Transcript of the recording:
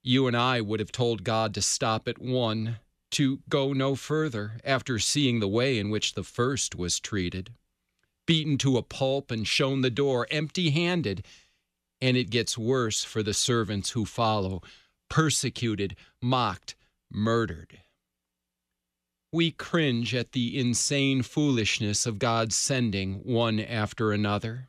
You and I would have told God to stop at one, to go no further, after seeing the way in which the first was treated. Beaten to a pulp and shown the door, empty handed, and it gets worse for the servants who follow, persecuted, mocked, murdered. We cringe at the insane foolishness of God sending one after another.